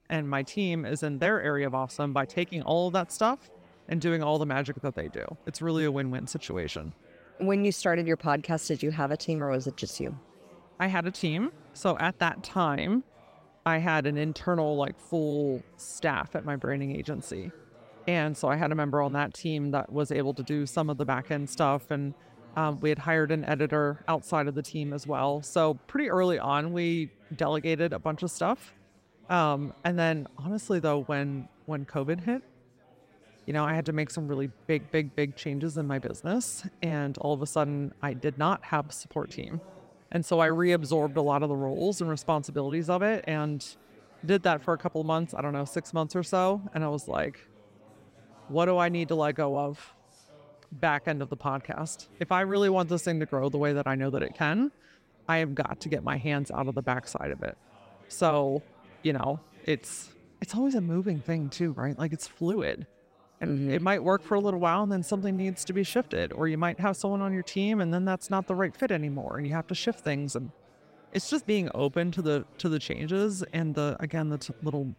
And my team is in their area of awesome by taking all of that stuff and doing all the magic that they do. It's really a win win situation. When you started your podcast, did you have a team or was it just you? I had a team. So at that time, I had an internal, like full staff at my branding agency. And so I had a member on that team that was able to do some of the back end stuff and um we had hired an editor outside of the team as well. So pretty early on we delegated a bunch of stuff. Um and then honestly though when when COVID hit, you know, I had to make some really big big big changes in my business and all of a sudden I did not have a support team. And so I reabsorbed a lot of the roles and responsibilities of it and did that for a couple of months, I don't know, 6 months or so, and I was like what do i need to let go of back end of the podcast if i really want this thing to grow the way that i know that it can i have got to get my hands out of the backside of it so you know it's it's always a moving thing too right like it's fluid and mm-hmm. it might work for a little while and then something needs to be shifted or you might have someone on your team and then that's not the right fit anymore and you have to shift things and it's just being open to the to the changes and the again the t- little